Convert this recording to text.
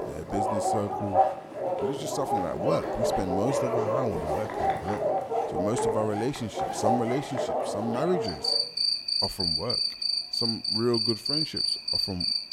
their business circle, it's just something like work. We spend most of our hours working, right? So most of our relationships, some relationships, some marriages are from work. Some real good friendships are from